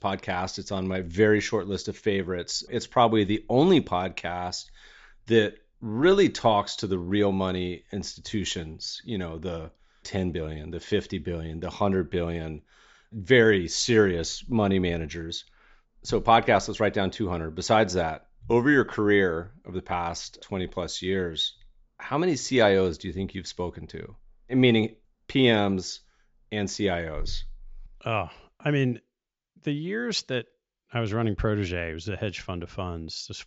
podcast, it's on my very short list of favorites. It's probably the only podcast that really talks to the real money institutions, you know, the. 10 billion the 50 billion the 100 billion very serious money managers so podcast let's write down 200 besides that over your career over the past 20 plus years how many cios do you think you've spoken to and meaning pms and cios oh i mean the years that i was running protege was a hedge fund of funds this